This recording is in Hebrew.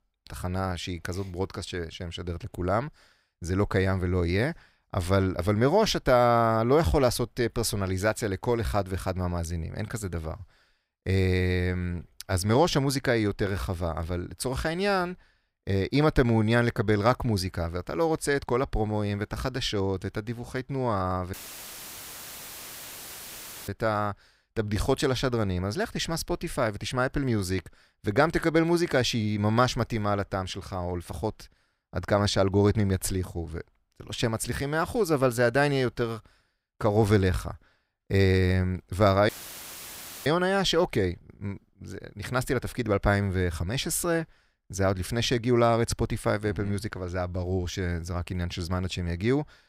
תחנה שהיא כזאת ברודקאסט שמשדרת לכולם, זה לא קיים ולא יהיה, אבל, אבל מראש אתה לא יכול לעשות פרסונליזציה לכל אחד ואחד מהמאזינים, אין כזה דבר. Um, אז מראש המוזיקה היא יותר רחבה, אבל לצורך העניין, אם אתה מעוניין לקבל רק מוזיקה ואתה לא רוצה את כל הפרומואים ואת החדשות ואת הדיווחי תנועה ואת הבדיחות של השדרנים, אז לך תשמע ספוטיפיי ותשמע אפל מיוזיק וגם תקבל מוזיקה שהיא ממש מתאימה לטעם שלך או לפחות עד כמה שאלגוריתמים יצליחו. וזה לא שהם מצליחים 100% אבל זה עדיין יהיה יותר קרוב אליך. והרעיון היה שאוקיי, נכנסתי לתפקיד ב-2015, זה היה עוד לפני שהגיעו לארץ ספוטיפיי ואפל מיוזיק, אבל זה היה ברור שזה רק עניין של זמן עד שהם יגיעו.